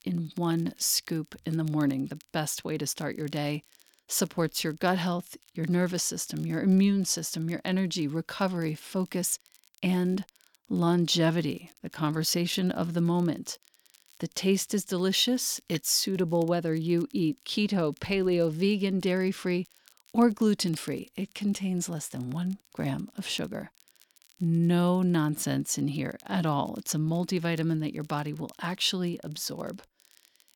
in one scoop in the morning. The best way to start your day. Supports your gut health, your nervous system, your immune system, your energy, recovery, focus, and longevity. The conversation of the moment. The taste is delicious. It's suitable whether you eat keto, paleo, vegan, dairy free, or gluten free. It contains less than one gram of sugar. No nonsense in here at all. It's a multivitamin that your body will actually absorb.